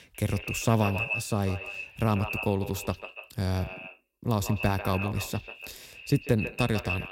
kerrottu Savan sai raamattukoulutusta Laosin pääkaupungissa. Sitten tarjotaan